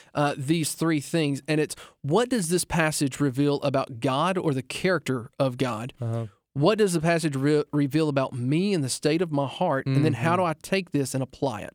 uh, these three things. And it's what does this passage reveal about God or the character of God. Uh-huh what does the passage re- reveal about me and the state of my heart and mm-hmm. then how do i take this and apply